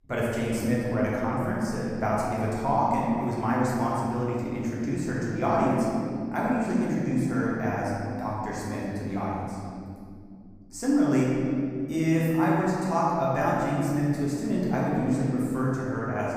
But if Jane Smith were at a conference about to give a talk and it was my responsibility to introduce her to the audience, I would usually introduce her as Dr. Smith to the audience. Similarly, if I were to talk about Jane Smith to a student, I would usually refer to her as